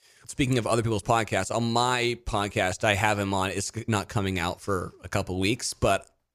Speaking of other people's podcasts, on my podcast, I have him on. It's not coming out for a couple of weeks, but.